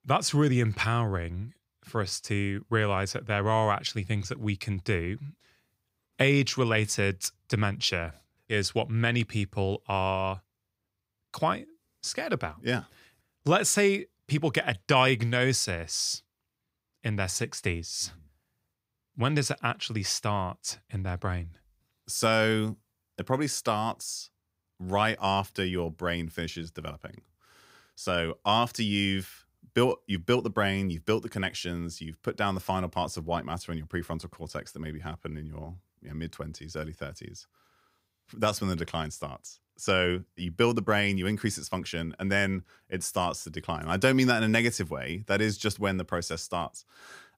That's really empowering. For us to realize that there are actually things that we can do. Age related dementia is what many people are quite scared about. Yeah. Let's say people get a diagnosis in their 60s. When does it actually start in their brain? So it probably starts right after your brain finishes developing. So after you've Built, you've built the brain, you've built the connections, you've put down the final parts of white matter in your prefrontal cortex that maybe happen in your yeah, mid 20s, early 30s. That's when the decline starts. So you build the brain, you increase its function, and then it starts to decline. I don't mean that in a negative way. That is just when the process starts.